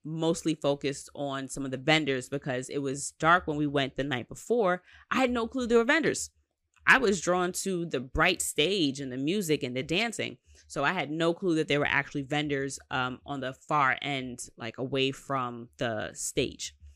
mostly focused on some of the vendors because it was dark when we went the night before. I had no clue there were vendors. I was drawn to the bright stage and the music and the dancing. So I had no clue that there were actually vendors um, on the far end, like away from the stage.